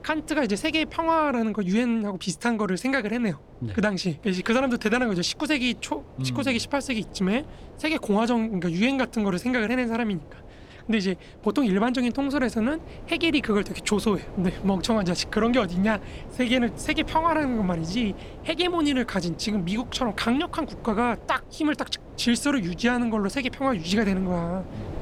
칸트가 이제 세계 평화라는 거 유엔하고 비슷한 거를 생각을 해내요 네. 그 당시. 그 사람도 대단한 거죠. 19세기 초. 19세기 18세기 이쯤에 세계 공화정 그러니까 유엔 같은 거를 생각을 해낸 사람이니까. 근데 이제 보통 일반적인 통설에서는 해결이 그걸 되게 조소해 네. 멍청한 자식. 그런 게어디있냐 세계는. 세계 평화라는 건 말이지. 해계모니를 가진 지금 미국처럼 강력한 국가가 딱 힘을 딱 질서를 유지하는 걸로 세계 평화 유지가 되는 거야.